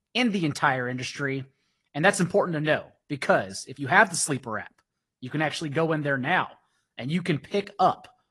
in the entire industry. And that's important to know because if you have the Sleeper app, you can actually go in there now and you can pick up.